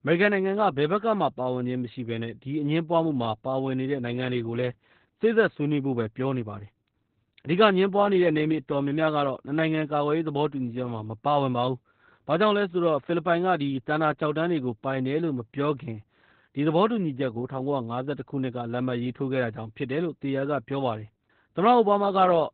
အမေရိကန်နိုင်ငံကဘဲဘက်ကမှာပါဝင်ခြင်းမရှိဘဲနဲ့ဒီအငြင်းပွားမှုမှာပါဝင်နေတဲ့နိုင်ငံတွေကိုလည်းစိတ်ဆက်ဆွေးနွေးဖို့ပဲပြောနေပါတယ်အဓိကငြင်းပွားနေတဲ့နေမိတော်မြဲများကတော့နိုင်ငံကာကွယ်ရေးသဘောတူညီချက်မှာမပါဝင်ပါဘူးဘာကြောင့်လဲဆိုတော့ဖိလစ်ပိုင်ကဒီတန်တာကြောက်တန်းတွေကိုပိုင်နေလို့မပြောခင်ဒီသဘောတူညီချက်ကို1550ခုနှစ်ကလက်မှတ်ရေးထိုးခဲ့တာကြောင့်ဖြစ်တယ်လို့တရားကပြောပါတယ်။သမတော်ဝမကတော့